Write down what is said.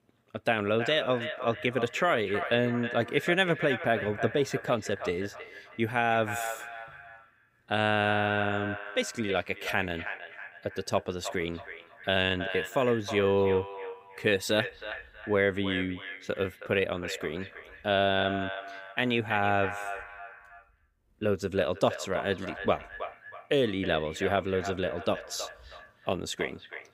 I'll download it, I'll, I'll give it a try. And, like, if you've never played Peggle, the basic concept is you have um, basically like a cannon at the top of the screen, and it follows your cursor wherever you sort of put it on the screen. Um, and you have loads of little dots around, at least, well, early levels, you have loads of little dots on the screen,